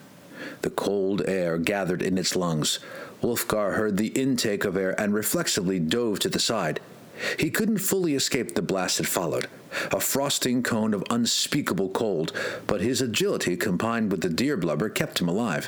The cold air gathered in its lungs. Wolfgar heard the intake of air and reflexively dove to the side. He couldn't fully escape the blast that followed, a frosting cone of unspeakable cold, but his agility, combined with the deer blubber, kept him alive.